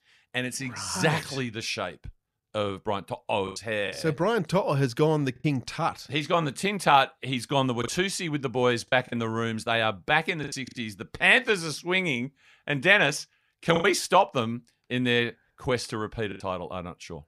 and it's exactly right. the shape of brian tottles oh, hair so brian tottle has gone the king tut he's gone the Tin Tut. he's gone the watusi with the boys back in the rooms they are back in the 60s the panthers are swinging and dennis can we stop them in their quest to repeat a title i'm not sure